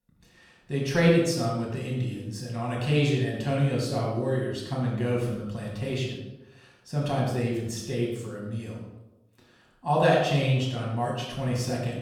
They traded some with the Indians, and on occasion Antonio saw warriors come and go from the plantation. Sometimes they even stayed for a meal. All that changed on March 22,